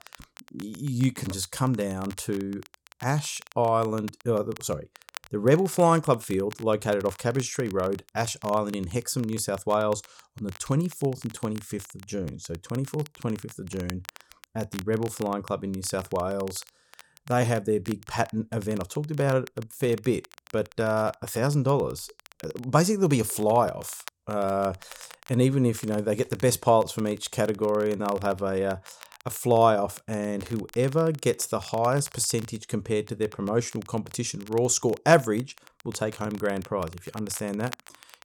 you can just come down to Ash Island, uh, the, sorry, the Rebel Flying Club Field located off Cabbage Tree Road, Ash Island in Hexham, New South Wales on the 24th and 25th of June. So, 24th, 25th of June at the Rebel Flying Club in New South Wales. They have their big patent event. I've talked about it a fair bit, but uh, $1,000. Basically, there'll be a fly off. Uh, and even if you know they get the best pilots from each category and they'll have a, uh, a fly-off. And whoever gets the highest percentage compared to their promotional competition raw score average will take home grand prize. If you understand that,